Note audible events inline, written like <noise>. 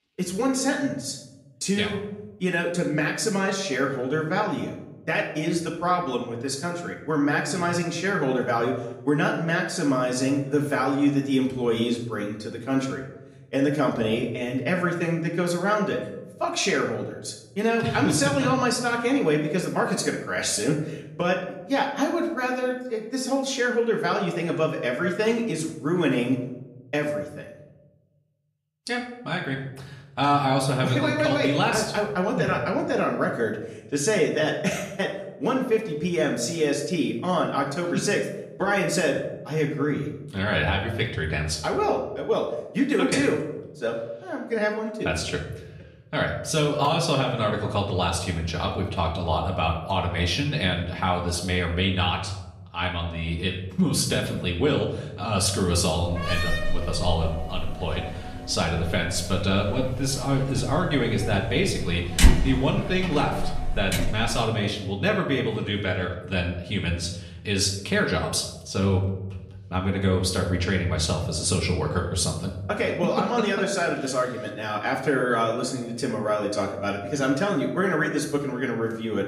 it's one sentence to you know to maximize shareholder value. That is the problem with this country. We're maximizing Mm -hmm. shareholder value. We're not maximizing the value that the employees bring to the country and the company and everything that goes around it. Fuck shareholders. You know, I'm selling all my stock anyway because the market's going to crash soon. But yeah, I would rather this whole shareholder value thing above everything is ruining everything. Yeah, I agree. Uh, I also have wait, a call the last I, I, I want that I want that on record to say that at 1:50 p.m. CST on October 6th, Brian said, "I agree." All right, have your victory dance. I will. I will. You do okay. it too. So, I'm going to have one too. That's true. All right. So I also have an article called The Last Human Job. We've talked a lot about automation and how this may or may not. I'm on the it most definitely will uh, screw us all and end up with us all in unemployed side of the fence. But uh, what this ar- is arguing is that basically the one thing left that mass automation will never be able to do better than humans is care jobs. So. I'm going to go start retraining myself as a social worker or something. Okay. Well, I'm on the other <laughs> side of this argument now after uh, listening to Tim O'Reilly talk about it because I'm telling you, we're going to read this book and we're going to review it